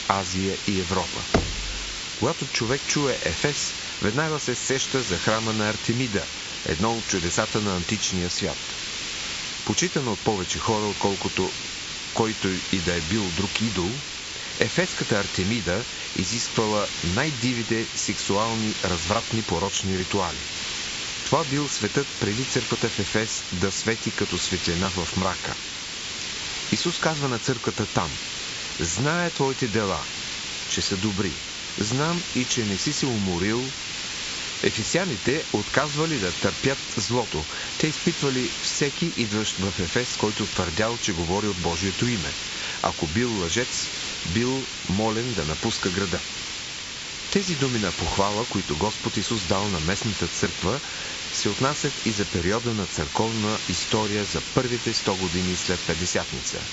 Азия и Европа. Когато човек чуе Ефес, веднага се сеща за храма на Артемида, едно от чудесата на античния свят. Почитано от повече хора, отколкото който и да е бил друг идол, Ефеската Артемида изисквала най-дивите сексуални развратни порочни ритуали. Това бил светът преди църквата в Ефес да свети като светлина в мрака. Исус казва на църквата там: Зная твоите дела, че са добри, знам и че не си се уморил. Ефесяните отказвали да търпят злото, те изпитвали всеки, идващ в Ефес, който твърдял, че говори от Божието име. Ако бил лъжец, бил молен да напуска града. Тези думи на похвала, които Господ Исус дал на местната църква, се отнасят и за периода на църковна история за първите 100 години след Педесятница.